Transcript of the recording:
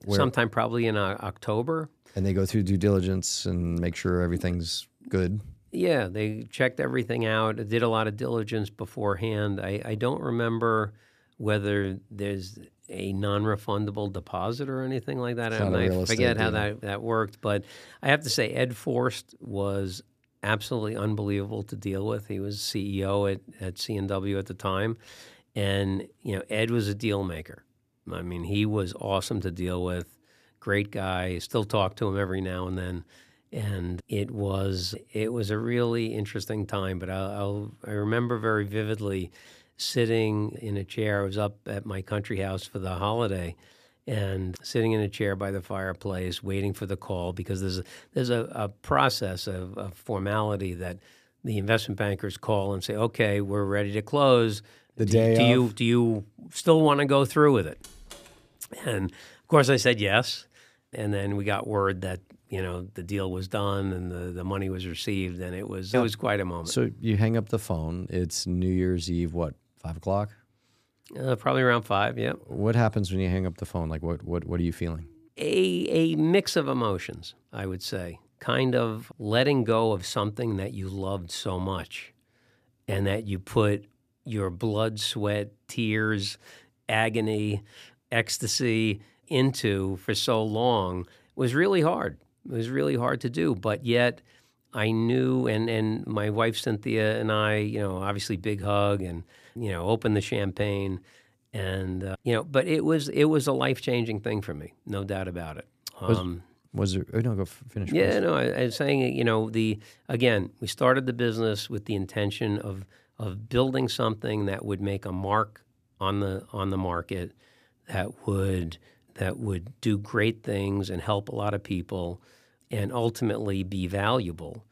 sometime probably in october and they go through due diligence and make sure everything's good yeah, they checked everything out, did a lot of diligence beforehand. I, I don't remember whether there's a non refundable deposit or anything like that. I forget deal. how that, that worked. But I have to say Ed Forst was absolutely unbelievable to deal with. He was CEO at, at CNW at the time. And, you know, Ed was a deal maker. I mean, he was awesome to deal with, great guy. Still talk to him every now and then. And it was it was a really interesting time, but I, I'll, I remember very vividly sitting in a chair. I was up at my country house for the holiday and sitting in a chair by the fireplace, waiting for the call because there's a, there's a, a process of, of formality that the investment bankers call and say, okay, we're ready to close the do, day. Do you, do you still want to go through with it? And of course I said yes. And then we got word that, you know the deal was done and the, the money was received and it was it was quite a moment. So you hang up the phone. It's New Year's Eve. What five o'clock? Uh, probably around five. Yeah. What happens when you hang up the phone? Like what what what are you feeling? A a mix of emotions, I would say. Kind of letting go of something that you loved so much, and that you put your blood, sweat, tears, agony, ecstasy into for so long it was really hard. It was really hard to do, but yet I knew, and, and my wife Cynthia and I, you know, obviously big hug and you know, open the champagne, and uh, you know, but it was it was a life changing thing for me, no doubt about it. Was, um, was there? Oh, no, I'll go finish. Yeah, no, I'm I saying, you know, the again, we started the business with the intention of of building something that would make a mark on the on the market that would that would do great things and help a lot of people. And ultimately, be valuable,